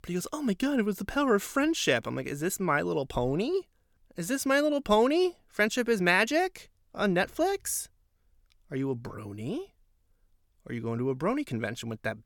But he goes, "Oh my god, it was the power of friendship." I'm like, "Is this My Little Pony? Is this My Little Pony? Friendship is magic?" On Netflix? Are you a Brony? Are you going to a Brony convention with that